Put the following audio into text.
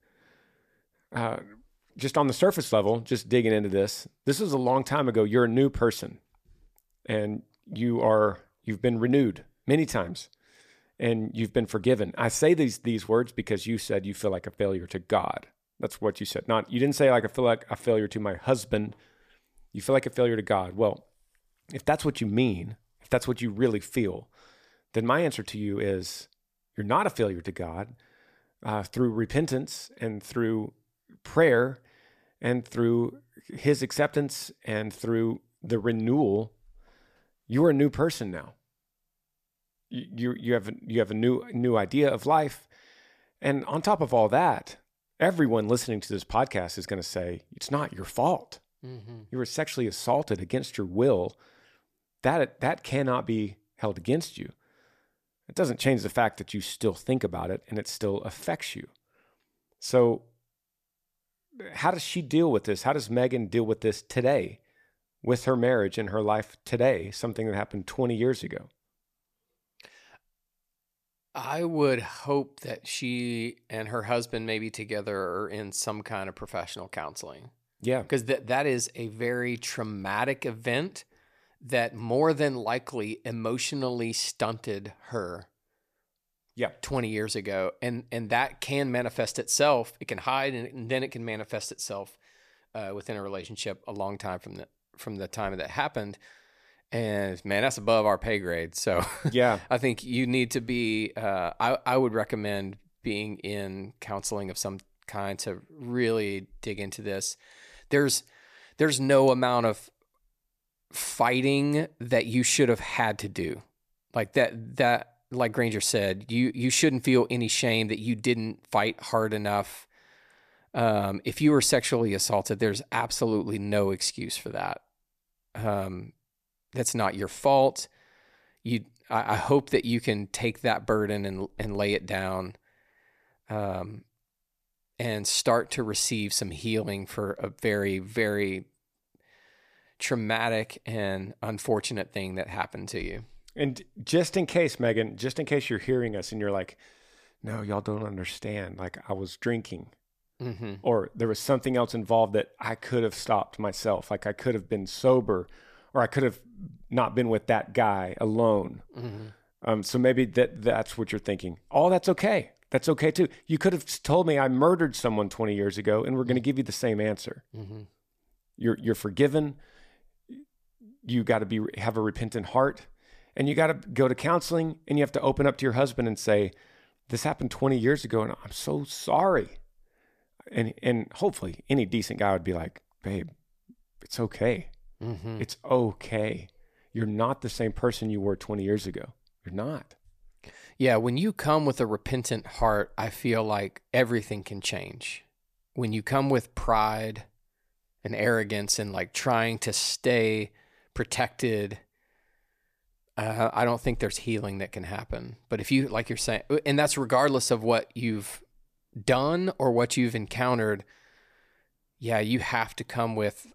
just on the surface level, just digging into this, this was a long time ago. You're a new person, and you are you've been renewed many times and you've been forgiven i say these, these words because you said you feel like a failure to god that's what you said not you didn't say like i feel like a failure to my husband you feel like a failure to god well if that's what you mean if that's what you really feel then my answer to you is you're not a failure to god uh, through repentance and through prayer and through his acceptance and through the renewal you're a new person now you, you, have, you have a new new idea of life, and on top of all that, everyone listening to this podcast is going to say, it's not your fault. Mm-hmm. You were sexually assaulted against your will. That, that cannot be held against you. It doesn't change the fact that you still think about it, and it still affects you. So how does she deal with this? How does Megan deal with this today with her marriage and her life today, something that happened 20 years ago? I would hope that she and her husband maybe together or in some kind of professional counseling. Yeah. Because th- that is a very traumatic event that more than likely emotionally stunted her yeah. 20 years ago. And, and that can manifest itself. It can hide and, and then it can manifest itself uh, within a relationship a long time from the from the time that happened. And man, that's above our pay grade. So yeah, I think you need to be, uh, I, I would recommend being in counseling of some kind to really dig into this. There's, there's no amount of fighting that you should have had to do like that, that like Granger said, you, you shouldn't feel any shame that you didn't fight hard enough. Um, if you were sexually assaulted, there's absolutely no excuse for that. Um, that's not your fault. You I, I hope that you can take that burden and and lay it down um, and start to receive some healing for a very, very traumatic and unfortunate thing that happened to you. And just in case, Megan, just in case you're hearing us and you're like, no, y'all don't understand. Like I was drinking. Mm-hmm. or there was something else involved that I could have stopped myself. Like I could have been sober. Or I could have not been with that guy alone. Mm-hmm. Um, so maybe that, that's what you're thinking. Oh, that's okay. That's okay too. You could have told me I murdered someone 20 years ago and we're mm-hmm. gonna give you the same answer. Mm-hmm. You're, you're forgiven. You gotta be, have a repentant heart and you gotta go to counseling and you have to open up to your husband and say, This happened 20 years ago and I'm so sorry. And, and hopefully, any decent guy would be like, Babe, it's okay. Mm-hmm. It's okay. You're not the same person you were 20 years ago. You're not. Yeah. When you come with a repentant heart, I feel like everything can change. When you come with pride and arrogance and like trying to stay protected, uh, I don't think there's healing that can happen. But if you, like you're saying, and that's regardless of what you've done or what you've encountered. Yeah, you have to come with